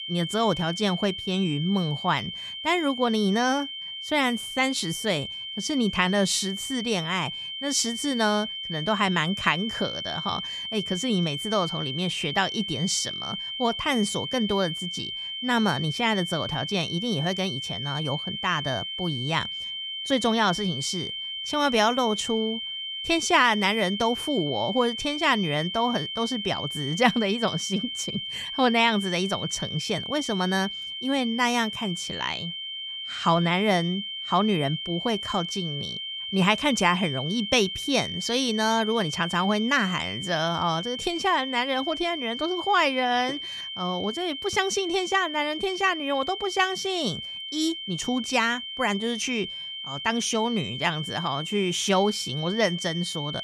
你的择偶条件会偏于梦幻，但如果你呢，虽然三十岁，可是你谈了十次恋爱，那十次呢，可能都还蛮坎坷的哈。哎、欸，可是你每次都有从里面学到一点什么，或探索更多的自己，那么你现在的择偶条件一定也会跟以前呢有很大的不一样。最重要的事情是，千万不要露出。天下男人都负我，或者天下女人都很都是婊子，这样的一种心情或那样子的一种呈现，为什么呢？因为那样看起来好男人、好女人不会靠近你，你还看起来很容易被骗。所以呢，如果你常常会呐喊着哦，这个天下的男人或天下女人都是坏人，呃，我这里不相信天下的男人、天下女人，我都不相信。一，你出家，不然就是去。哦，当修女这样子哈、哦，去修行，我是认真说的，